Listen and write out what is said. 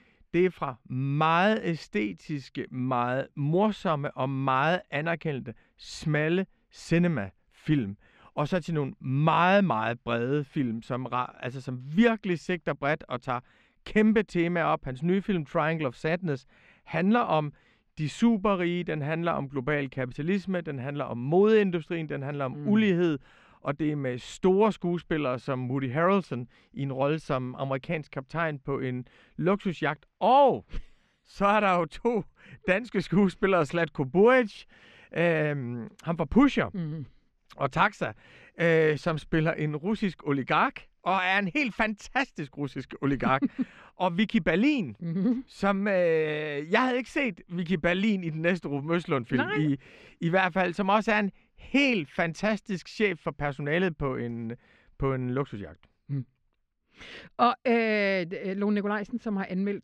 det er fra meget æstetiske, meget morsomme og meget anerkendte, smalle cinemafilm. Og så til nogle meget, meget brede film, som, ra- altså, som virkelig sigter bredt og tager kæmpe temaer op. Hans nye film, Triangle of Sadness, handler om de super superrige, den handler om global kapitalisme, den handler om modeindustrien, den handler om mm. ulighed. Og det er med store skuespillere som Woody Harrelson i en rolle som amerikansk kaptajn på en luksusjagt. Og så er der jo to danske skuespillere, Slatko Buric, øh, ham fra Pusher mm. og Taxa, øh, som spiller en russisk oligark. Og er en helt fantastisk russisk oligark. og Vicky Berlin, mm-hmm. som øh, jeg havde ikke set Vicky Berlin i den næste Rupemøsselund-film. I, I hvert fald, som også er en helt fantastisk chef for personalet på en, på en luksusjagt. Mm. Og øh, Lone Nikolajsen, som har